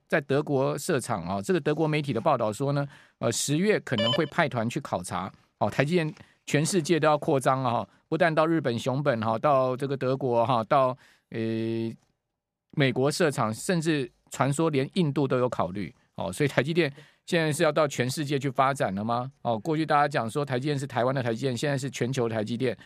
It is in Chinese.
在德国设厂哦，这个德国媒体的报道说呢，呃，十月可能会派团去考察哦。台积电全世界都要扩张啊、哦，不但到日本熊本哈、哦，到这个德国哈、哦，到、呃、美国设厂，甚至传说连印度都有考虑哦。所以台积电。现在是要到全世界去发展了吗？哦，过去大家讲说台积电是台湾的台积电，现在是全球的台积电